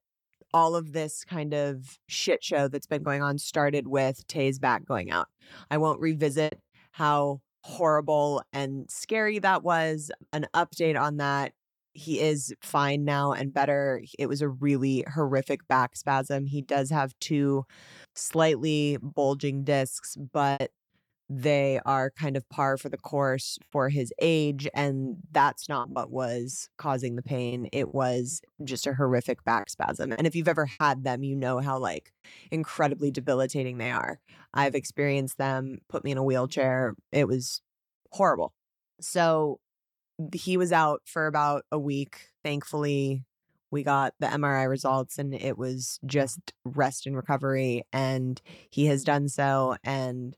all of this kind of shit show that's been going on started with Tay's back going out. I won't revisit how horrible and scary that was. An update on that he is fine now and better. It was a really horrific back spasm. He does have two slightly bulging discs, but they are kind of par for the course for his age and that's not what was causing the pain it was just a horrific back spasm and if you've ever had them you know how like incredibly debilitating they are i've experienced them put me in a wheelchair it was horrible so he was out for about a week thankfully we got the mri results and it was just rest and recovery and he has done so and